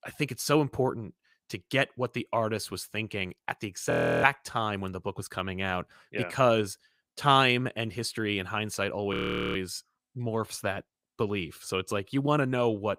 I think it's so important to get what the artist was thinking at the exact time when the book was coming out yeah. because time and history and hindsight always morphs that belief. So it's like you want to know what